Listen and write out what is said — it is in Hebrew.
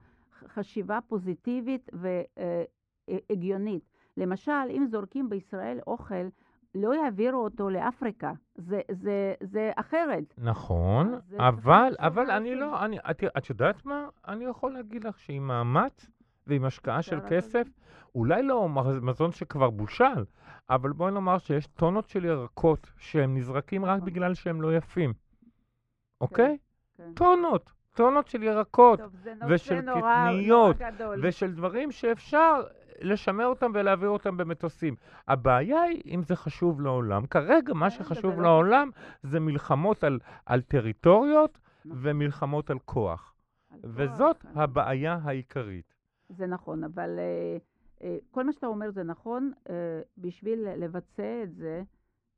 חשיבה פוזיטיבית והגיונית. למשל, אם זורקים בישראל אוכל, לא יעבירו אותו לאפריקה, זה, זה, זה אחרת. נכון, אבל, אבל, להילחם, אבל להילחם. אני לא, אני, את, את יודעת מה? אני יכול להגיד לך שעם מאמץ... ועם השקעה של כסף, אולי לא מזון שכבר בושל, אבל בואי נאמר שיש טונות של ירקות שהם נזרקים רק בגלל שהם לא יפים, אוקיי? טונות, טונות של ירקות ושל קטניות ושל דברים שאפשר לשמר אותם ולהעביר אותם במטוסים. הבעיה היא אם זה חשוב לעולם. כרגע מה שחשוב לעולם זה מלחמות על טריטוריות ומלחמות על כוח. וזאת הבעיה העיקרית. זה נכון, אבל uh, uh, כל מה שאתה אומר זה נכון. Uh, בשביל לבצע את זה,